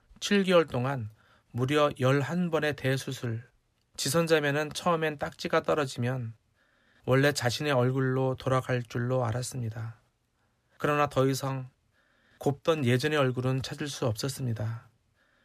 7개월 동안 무려 11번의 대수술. 지선자매는 처음엔 딱지가 떨어지면 원래 자신의 얼굴로 돌아갈 줄로 알았습니다. 그러나 더 이상 곱던 예전의 얼굴은 찾을 수 없었습니다.